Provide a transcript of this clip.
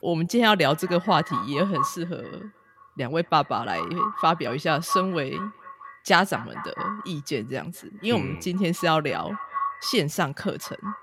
我们今天要聊这个话题，也很适合两位爸爸来发表一下身为家长们的意见，这样子，因为我们今天是要聊线上课程